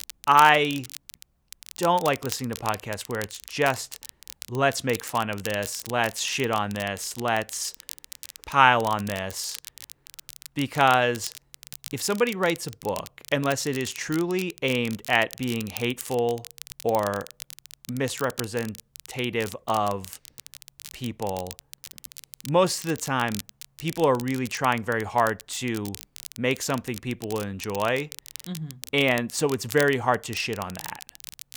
I don't like listening to podcasts where it's just let's make fun of this, let's shit on this, let's pile on this because if somebody writes a book, unless it is truly aimed at being hateful or misrepresentative of people, most of the time people are really trying very hard to make something people will enjoy. Mm-hmm. And so it's very hard to shit on that,